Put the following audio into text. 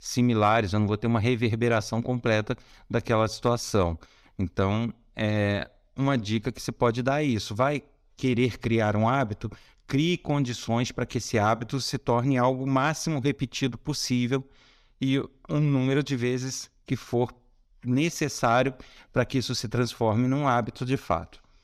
similares, eu não vou ter uma reverberação completa daquela situação. Então, é uma dica que você pode dar a isso. Vai querer criar um hábito? Crie condições para que esse hábito se torne algo o máximo repetido possível e um número de vezes que for necessário para que isso se transforme num hábito de fato.